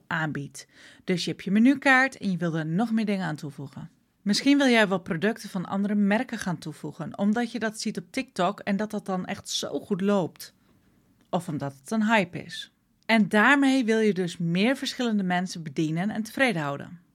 aanbiedt. Dus je hebt je menukaart en je wil er nog meer dingen aan toevoegen. Misschien wil jij wel producten van andere merken gaan toevoegen. Omdat je dat ziet op TikTok en dat dat dan echt zo goed loopt. Of omdat het een hype is. En daarmee wil je dus meer verschillende mensen bedienen en tevreden houden.